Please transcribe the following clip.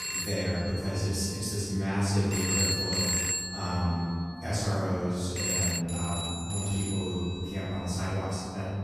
There because it's it's this massive neighborhood full of um, SROs and um, homeless people who who camp on the sidewalks that